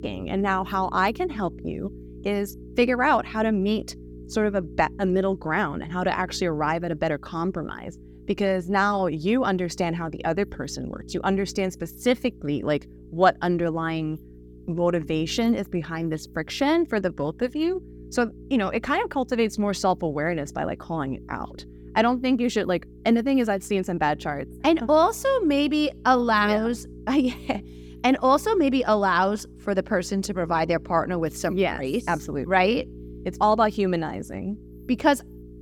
And now, how I can help you is figure out how to meet sort of a, be- a middle ground and how to actually arrive at a better compromise because now you understand how the other person works. You understand specifically like what underlying motivation is behind this friction for the both of you. So, you know, it kind of cultivates more self awareness by like calling it out. I don't think you should like, and the thing is, I've seen some bad charts. And also maybe allows, no. and also maybe allows for the person to provide their partner with some grace. Yes, absolutely, right? It's all about humanizing because,